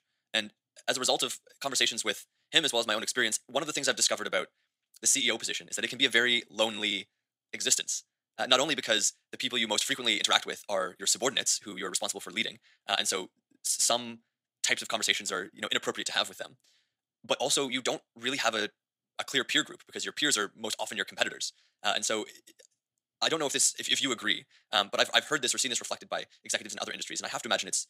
and as a result of conversations with him as well as my own experience one of the things i've discovered about the ceo position is that it can be a very lonely existence uh, not only because the people you most frequently interact with are your subordinates who you're responsible for leading uh, and so some types of conversations are you know inappropriate to have with them but also you don't really have a a clear peer group because your peers are most often your competitors uh, and so it, I don't know if this if, if you agree, um, but I've I've heard this or seen this reflected by executives in other industries, and I have to imagine it's